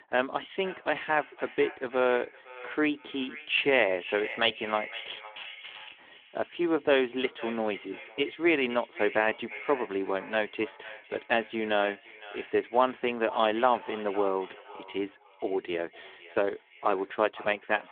I think I have a bit of a creaky chair, so it's making like. A few of those little noises, it's really not so bad, you probably won't notice. But as you know, if there's one thing that I love in the world, it is audio, so I will try to make that